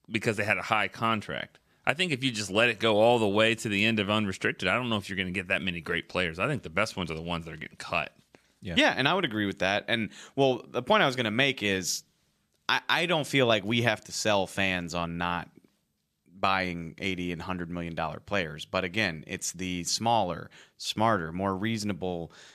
because they had a high contract. I think if you just let it go all the way to the end of unrestricted, I don't know if you're going to get that many great players. I think the best ones are the ones that are getting cut. Yeah. Yeah, and I would agree with that. And well, the point I was going to make is I don't feel like we have to sell fans on not buying 80 and 100 million dollar players but again it's the smaller smarter more reasonable